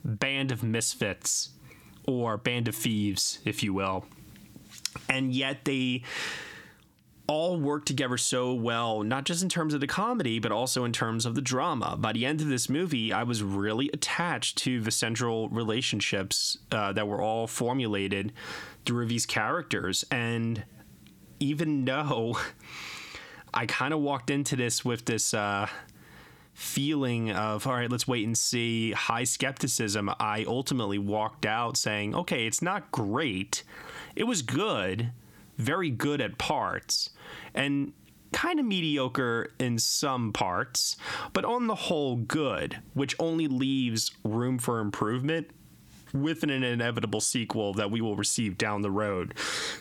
band of misfits or band of thieves, if you will. And yet they all work together so well, not just in terms of the comedy, but also in terms of the drama. By the end of this movie, I was really attached to the central relationships uh, that were all formulated through these characters. And even though. I kind of walked into this with this uh, feeling of, all right, let's wait and see. High skepticism. I ultimately walked out saying, okay, it's not great. It was good, very good at parts, and kind of mediocre in some parts, but on the whole, good, which only leaves room for improvement. With an inevitable sequel that we will receive down the road.